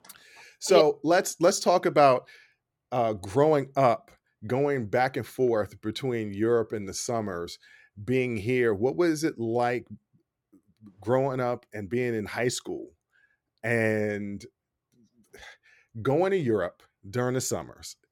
So let's let's talk about uh, growing up going back and forth between europe and the summers being here what was it like growing up and being in high school and going to europe during the summers